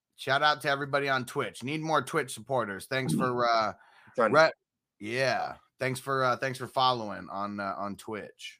shout out to everybody on twitch need more twitch supporters thanks for uh re- yeah thanks for uh thanks for following on uh, on twitch